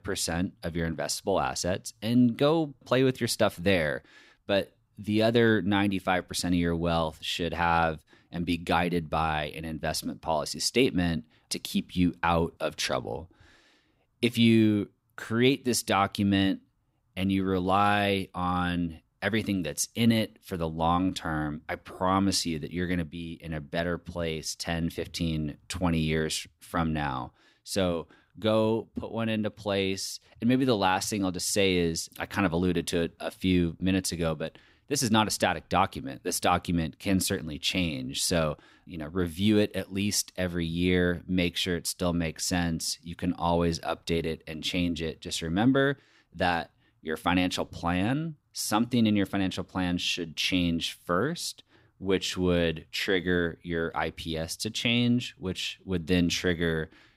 percent of your investable assets, and go play with your stuff there. But the other 95% of your wealth should have and be guided by an investment policy statement to keep you out of trouble. If you create this document and you rely on everything that's in it for the long term, I promise you that you're going to be in a better place 10, 15, 20 years from now. So go put one into place. And maybe the last thing I'll just say is I kind of alluded to it a few minutes ago, but this is not a static document. This document can certainly change. So, you know, review it at least every year, make sure it still makes sense. You can always update it and change it. Just remember that your financial plan, something in your financial plan should change first, which would trigger your IPS to change, which would then trigger